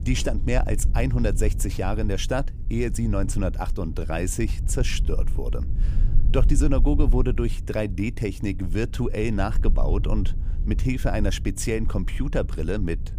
Die stand mehr als 160 Jahre in der Stadt, ehe sie 1938 zerstört wurde. Doch die Synagoge wurde durch 3D-Technik virtuell nachgebaut und mit Hilfe einer speziellen Computerbrille mit